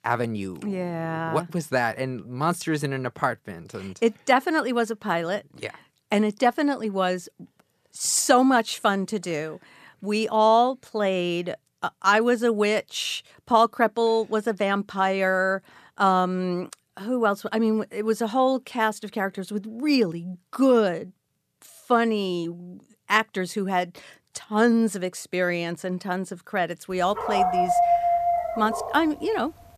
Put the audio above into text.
avenue yeah what was that and monsters in an apartment and... it definitely was a pilot yeah and it definitely was so much fun to do we all played i was a witch paul kreppel was a vampire um who else i mean it was a whole cast of characters with really good funny actors who had Tons of experience and tons of credits. We all played these monsters. I'm, you know,